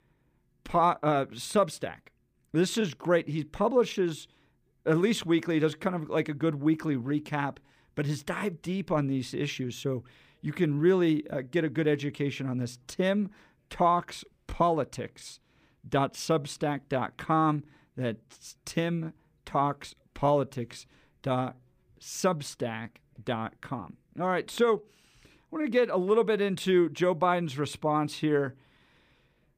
po- uh, substack this is great he publishes at least weekly he does kind of like a good weekly recap but has dive deep on these issues so you can really uh, get a good education on this. Tim talks that's Tim talks All right, so I want to get a little bit into Joe Biden's response here.